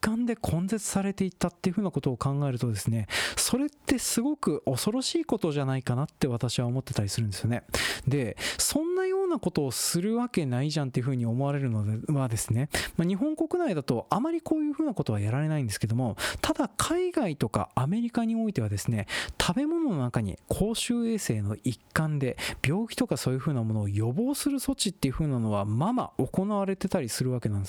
環で根絶されていたっていうふうなことを考えるとですねそれってすごく恐ろしいことじゃないかなって私は思ってたりするんですよねでそんなようなことをするわけないじゃんっていうふうに思われるのはですね、まあ、日本国内だとあまりこういうふうなことはやられないんですけどもただ海外とかアメリカにおいてはですね食べ物の中に公衆衛生の一環で病気とかそういうふうなものを予防する措置っていうふうなのはまあまあ行われてたりするわけなんで